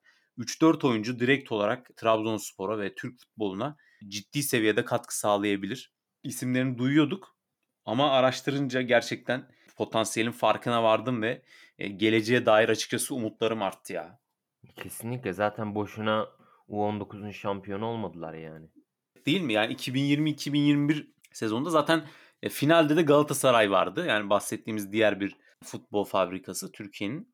3-4 oyuncu direkt olarak Trabzonspor'a ve Türk futboluna ciddi seviyede katkı sağlayabilir. İsimlerini duyuyorduk ama araştırınca gerçekten potansiyelin farkına vardım ve geleceğe dair açıkçası umutlarım arttı ya. Kesinlikle zaten boşuna U19'un şampiyonu olmadılar yani. Değil mi? Yani 2020-2021 sezonunda zaten finalde de Galatasaray vardı. Yani bahsettiğimiz diğer bir futbol fabrikası Türkiye'nin.